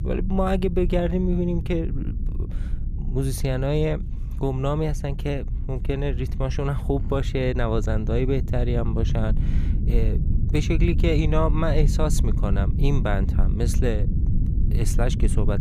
ولی ما اگه بگردیم میبینیم که ب- موزیسین گمنامی هستن که ممکنه ریتمشون خوب مم. باشه نوازندهای بهتری هم باشن به شکلی که اینا من احساس میکنم این بند هم مثل اسلش که